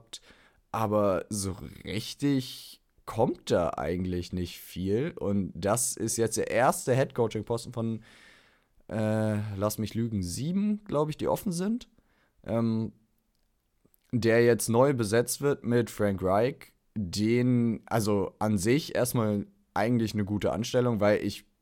Aber so richtig kommt da eigentlich nicht viel. Und das ist jetzt der erste Head Coaching-Posten von, äh, lass mich lügen, sieben, glaube ich, die offen sind. Ähm, der jetzt neu besetzt wird mit Frank Reich. Den, also an sich, erstmal eigentlich eine gute Anstellung, weil ich